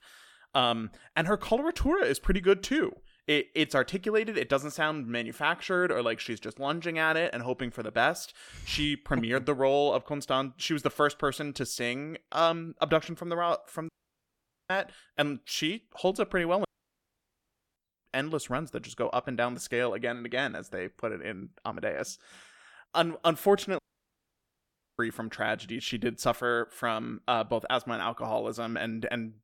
Um, and her coloratura is pretty good too. It, it's articulated. It doesn't sound manufactured or like she's just lunging at it and hoping for the best. She premiered the role of constan She was the first person to sing um, "Abduction from the from the Met, and she holds up pretty well in endless runs that just go up and down the scale again and again as they put it in Amadeus unfortunately free from tragedy she did suffer from uh, both asthma and alcoholism and and